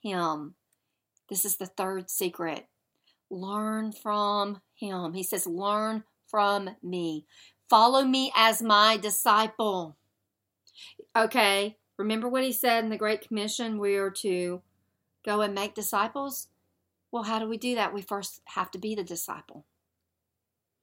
him. This is the third secret. Learn from him. He says, Learn from me. Follow me as my disciple. Okay, remember what he said in the Great Commission? We are to go and make disciples. Well, how do we do that? We first have to be the disciple.